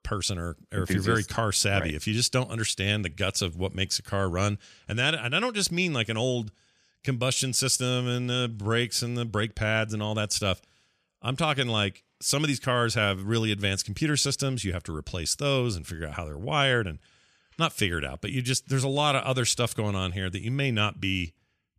person or, or if you're very car savvy right. if you just don't understand the guts of what makes a car run and that and i don't just mean like an old combustion system and the brakes and the brake pads and all that stuff i'm talking like some of these cars have really advanced computer systems you have to replace those and figure out how they're wired and not figured out but you just there's a lot of other stuff going on here that you may not be